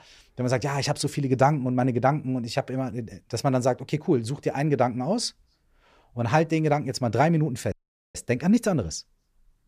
wenn man sagt, ja, ich habe so viele Gedanken und meine Gedanken und ich habe immer, dass man dann sagt, okay, cool, such dir einen Gedanken aus und halt den Gedanken jetzt mal drei Minuten fest. Denk an nichts anderes.